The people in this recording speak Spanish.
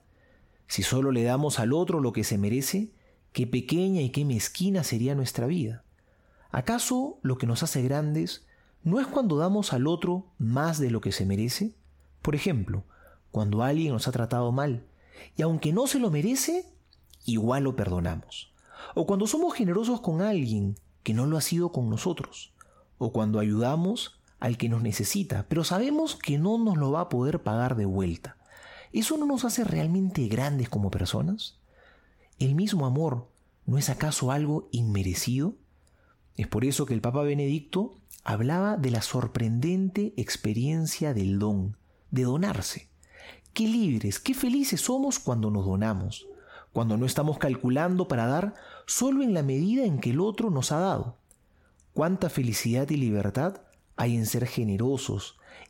Si solo le damos al otro lo que se merece, qué pequeña y qué mezquina sería nuestra vida. ¿Acaso lo que nos hace grandes no es cuando damos al otro más de lo que se merece? Por ejemplo, cuando alguien nos ha tratado mal y aunque no se lo merece, igual lo perdonamos, o cuando somos generosos con alguien que no lo ha sido con nosotros, o cuando ayudamos al que nos necesita, pero sabemos que no nos lo va a poder pagar de vuelta. ¿Eso no nos hace realmente grandes como personas? ¿El mismo amor no es acaso algo inmerecido? Es por eso que el Papa Benedicto hablaba de la sorprendente experiencia del don, de donarse. Qué libres, qué felices somos cuando nos donamos, cuando no estamos calculando para dar solo en la medida en que el otro nos ha dado. ¿Cuánta felicidad y libertad? Hay en ser generosos,